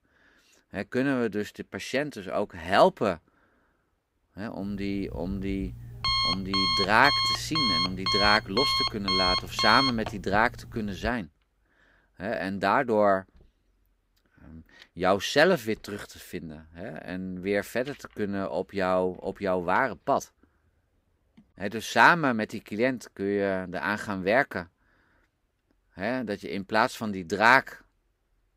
He, kunnen we dus de patiënt dus ook helpen he, om, die, om, die, om die draak te zien en om die draak los te kunnen laten of samen met die draak te kunnen zijn. He, en daardoor jouzelf weer terug te vinden he, en weer verder te kunnen op, jou, op jouw ware pad. He, dus samen met die cliënt kun je eraan gaan werken. He, dat je in plaats van die draak